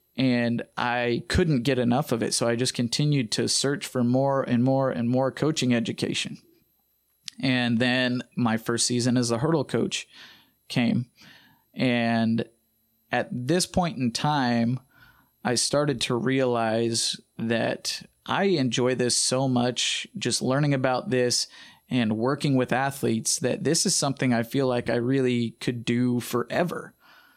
And I couldn't get enough of it. So I just continued to search for more and more and more coaching education. And then my first season as a hurdle coach came. And at this point in time, I started to realize that I enjoy this so much just learning about this and working with athletes that this is something I feel like I really could do forever.